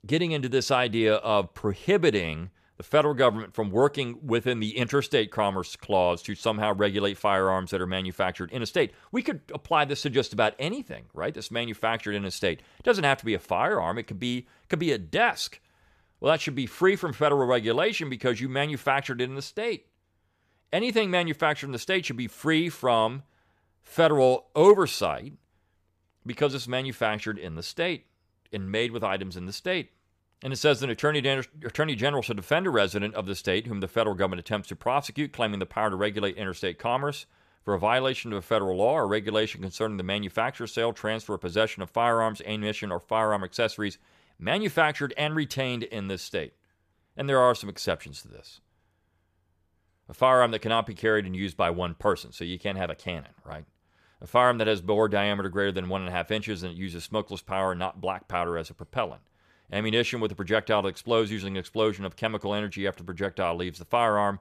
getting into this idea of prohibiting the federal government from working within the interstate commerce clause to somehow regulate firearms that are manufactured in a state. We could apply this to just about anything, right? That's manufactured in a state. It doesn't have to be a firearm. It could be could be a desk. Well, that should be free from federal regulation because you manufactured it in the state. Anything manufactured in the state should be free from federal oversight because it's manufactured in the state and made with items in the state. And it says that an attorney general should defend a resident of the state whom the federal government attempts to prosecute claiming the power to regulate interstate commerce for a violation of a federal law or regulation concerning the manufacture, sale, transfer, or possession of firearms, ammunition, or firearm accessories manufactured and retained in this state. And there are some exceptions to this. A firearm that cannot be carried and used by one person, so you can't have a cannon, right? A firearm that has bore diameter greater than one and a half inches and it uses smokeless power, and not black powder as a propellant. Ammunition with a projectile that explodes using an explosion of chemical energy after the projectile leaves the firearm.